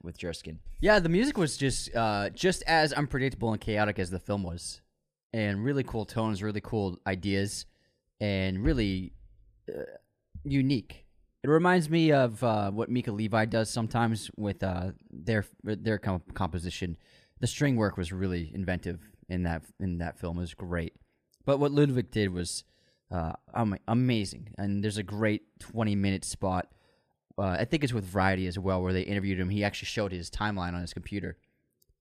with Jerskin. Yeah, the music was just uh, just as unpredictable and chaotic as the film was, and really cool tones, really cool ideas, and really. Uh, unique it reminds me of uh, what mika levi does sometimes with uh, their, their composition the string work was really inventive in that, in that film it was great but what ludwig did was uh, amazing and there's a great 20 minute spot uh, i think it's with variety as well where they interviewed him he actually showed his timeline on his computer